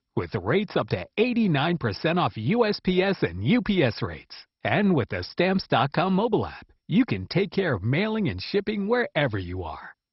with rates up to 89% off USPS and UPS rates. And with the stamps.com mobile app, you can take care of mailing and shipping wherever you are.